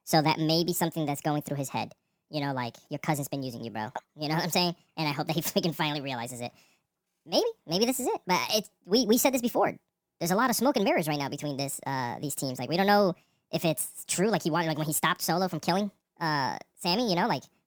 So that may be something that's going through his head, you know, like your cousin's been using you, bro. You know what I'm saying? And I hope that he freaking finally realizes it maybe maybe this is it but it's we we said this before there's a lot of smoke and mirrors right now between this uh these teams like we don't know if it's true like he wanted like when he stopped solo from killing uh sammy you know like